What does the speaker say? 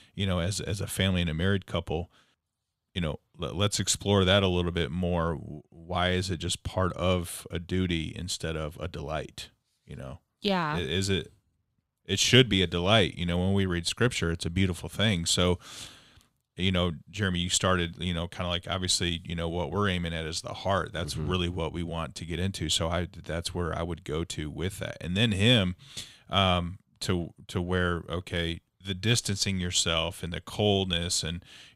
you know as as a family and a married couple you know let, let's explore that a little bit more why is it just part of a duty instead of a delight you know yeah is it it should be a delight you know when we read scripture it's a beautiful thing so you know Jeremy you started you know kind of like obviously you know what we're aiming at is the heart that's mm-hmm. really what we want to get into so i that's where i would go to with that and then him um to to where okay the distancing yourself and the coldness and